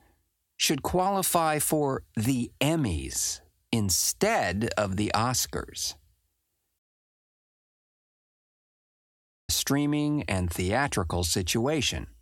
should qualify for the Emmys instead of the Oscars. the streaming and theatrical situation,